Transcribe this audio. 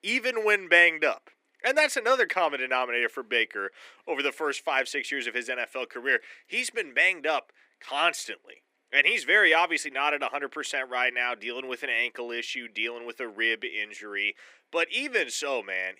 even when banged up. And that's another common denominator for Baker over the first five, six years of his NFL career. He's been banged up constantly. And he's very obviously not at 100% right now, dealing with an ankle issue, dealing with a rib injury. But even so, man,